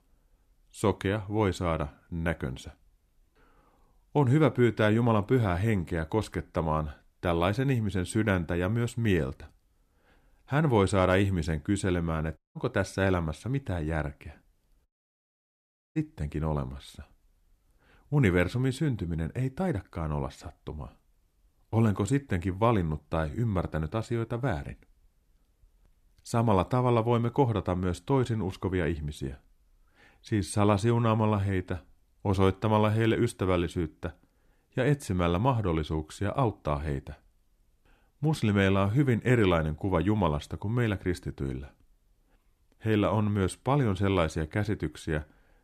Sokea voi saada näkönsä. On hyvä pyytää Jumalan pyhää henkeä koskettamaan tällaisen ihmisen sydäntä ja myös mieltä. Hän voi saada ihmisen kyselemään, että onko tässä elämässä mitään järkeä. sittenkin olemassa? Universumin syntyminen ei taidakaan olla sattuma. Olenko sittenkin valinnut tai ymmärtänyt asioita väärin? Samalla tavalla voimme kohdata myös toisin uskovia ihmisiä. Siis salasiunaamalla heitä, osoittamalla heille ystävällisyyttä ja etsimällä mahdollisuuksia auttaa heitä. Muslimeilla on hyvin erilainen kuva Jumalasta kuin meillä kristityillä. Heillä on myös paljon sellaisia käsityksiä